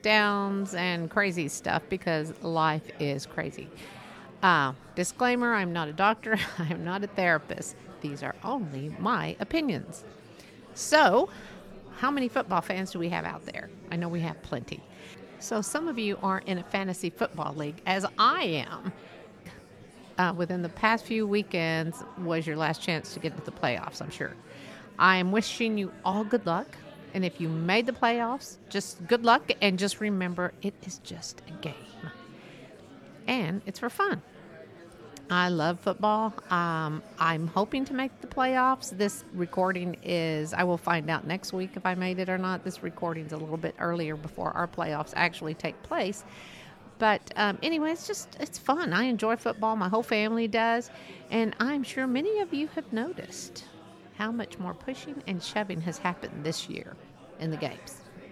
downs, and crazy stuff because life is crazy. Uh, disclaimer I'm not a doctor, I am not a therapist. These are only my opinions. So, how many football fans do we have out there? I know we have plenty. So, some of you are in a fantasy football league, as I am. Uh, within the past few weekends was your last chance to get into the playoffs, I'm sure. I am wishing you all good luck. And if you made the playoffs, just good luck. And just remember, it is just a game, and it's for fun. I love football. Um, I'm hoping to make the playoffs. This recording is, I will find out next week if I made it or not. This recording's a little bit earlier before our playoffs actually take place. But um, anyway, it's just, it's fun. I enjoy football. My whole family does. And I'm sure many of you have noticed how much more pushing and shoving has happened this year in the games.